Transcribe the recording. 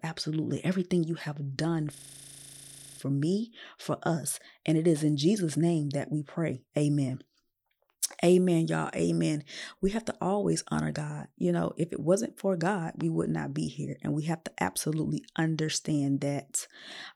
absolutely everything you have done for me, for us. And it is in Jesus' name that we pray. Amen. Amen y'all. Amen. We have to always honor God. You know, if it wasn't for God, we would not be here and we have to absolutely understand that.